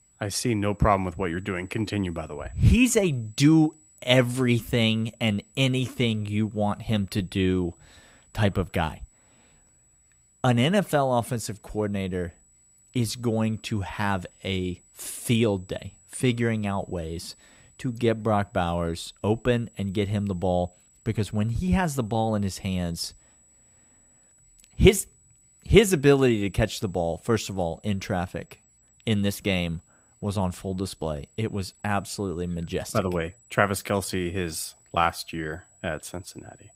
I see no problem with what you're doing. Continue, by the way. He's a do everything and anything you want him to do type of guy. An NFL offensive coordinator is going to have a field day figuring out ways. To get Brock Bowers open and get him the ball because when he has the ball in his hands, his his ability to catch the ball, first of all, in traffic in this game was on full display. It was absolutely majestic. By the way, Travis Kelsey, his last year at Cincinnati,